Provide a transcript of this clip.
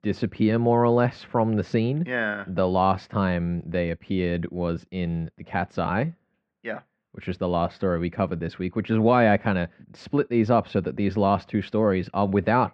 disappear more or less from the scene. Yeah. The last time they appeared was in The Cat's Eye. Yeah. Which is the last story we covered this week, which is why I kind of split these up so that these last two stories are without